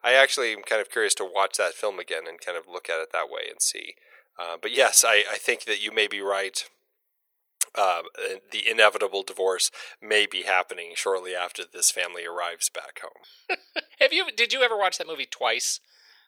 I actually am kind of curious to watch that film again and kind of look at it that way and see. Uh, but yes, I, I think that you may be right. The inevitable divorce may be happening shortly after this family arrives back home. Have you? Did you ever watch that movie twice,